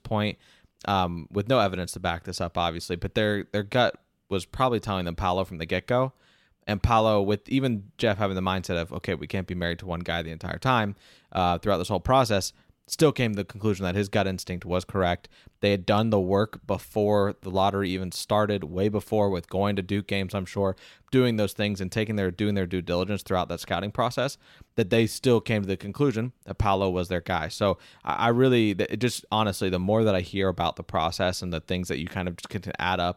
point, um, with no evidence to back this up, obviously. But their their gut was probably telling them Paolo from the get go, and Paolo with even Jeff having the mindset of okay, we can't be married to one guy the entire time, uh, throughout this whole process. Still came to the conclusion that his gut instinct was correct. They had done the work before the lottery even started, way before, with going to Duke games. I'm sure, doing those things and taking their doing their due diligence throughout that scouting process. That they still came to the conclusion that Paolo was their guy. So I, I really, it just honestly, the more that I hear about the process and the things that you kind of just get to add